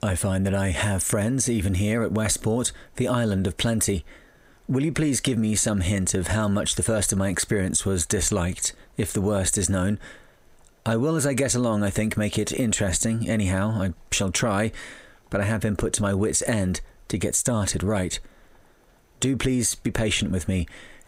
I find that I have friends even here at Westport, the island of plenty. Will you please give me some hint of how much the first of my experience was disliked? If the worst is known, I will, as I get along, I think, make it interesting. Anyhow, I shall try, but I have been put to my wits' end to get started right. Do please be patient with me,